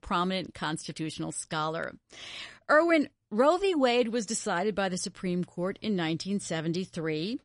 prominent constitutional scholar. Erwin, Roe v. Wade was decided by the Supreme Court in